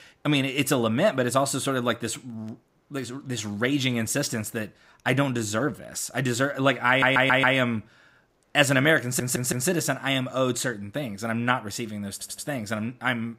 I mean, it's a lament, but it's also sort of like this like this raging insistence that I don't deserve this. I deserve like I am as an American citizen, I am owed certain things, and I'm not receiving those things, and I'm I'm